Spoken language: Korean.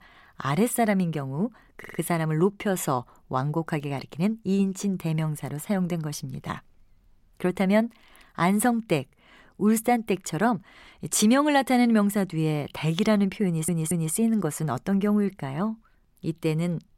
아랫사람인 경우 그 사람을 높여서 왕곡하게 가리키는 이인친 대명사로 사용된 것입니다. 그렇다면 안성댁, 울산댁처럼 지명을 나타내는 명사 뒤에 댁이라는 표현이 쓰이는 것은 어떤 경우일까요? 이때는